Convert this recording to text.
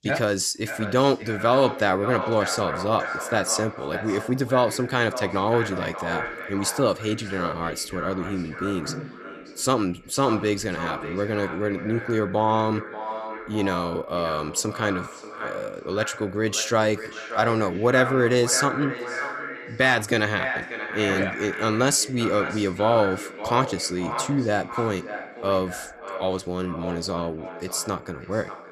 because if we don't develop that we're going to blow ourselves up it's that simple like we, if we develop some kind of technology like that and we still have hatred in our hearts toward other human beings something, something big's going to happen we're going to we're in a nuclear bomb you know um, some kind of uh, electrical grid strike i don't know whatever it is something bad's going to happen and oh, yeah. it, unless we, uh, we evolve consciously to that point of all is one and one is all it's not going to work